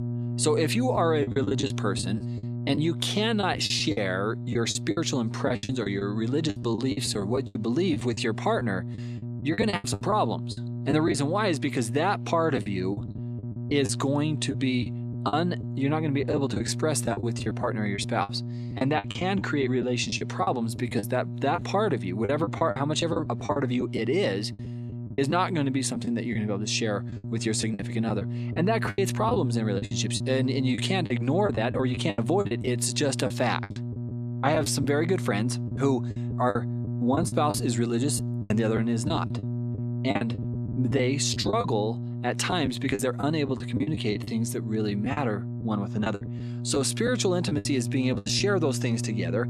so if you are a religious person. And you cannot share your spiritual impressions or your religious beliefs or what you believe with your partner, you're going to have some problems. And the reason why is because that part of you is going to be un, you're not going to be able to express that with your partner or your spouse. And that can create relationship problems because that that part of you, whatever part how much ever a part of you it is, is not going to be something that you're going to be able to share with your significant other. And that creates problems in relationships. And, and you can't ignore that or you can't avoid it. It's just a fact. I have some very good friends who are, one spouse is religious and the other one is not. And they struggle at times because they're unable to communicate things that really matter one with another. So spiritual intimacy is being able to share those things together.